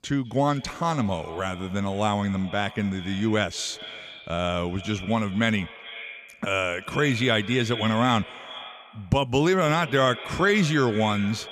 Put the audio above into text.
to Guantanamo rather than allowing them back into the U.S., uh, was just one of many uh, crazy ideas that went around. But believe it or not, there are crazier ones